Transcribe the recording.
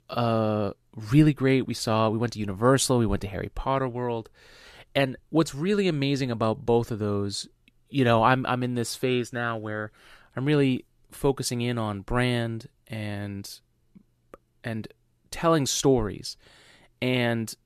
a uh, really great. We saw we went to Universal, we went to Harry Potter World. And what's really amazing about both of those, you know, I'm I'm in this phase now where I'm really focusing in on brand and and telling stories. And